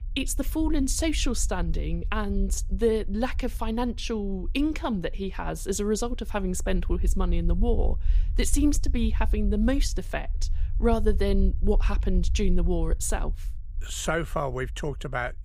it's the fall in social standing and the lack of financial income that he has as a result of having spent all his money in the war that seems to be having the most effect rather than what happened during the war itself so far, we've talked about